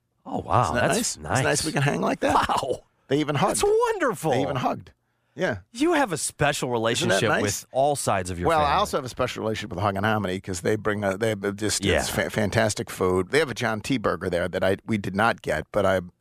Oh wow, it's that's nice. nice. It's nice we can hang like that. Wow, they even hugged. That's wonderful. They even hugged. Yeah, you have a special relationship nice? with all sides of your. Well, family. I also have a special relationship with Hog Hominy because they bring a, they have a, just yeah. fa- fantastic food. They have a John T. Burger there that I we did not get, but I'm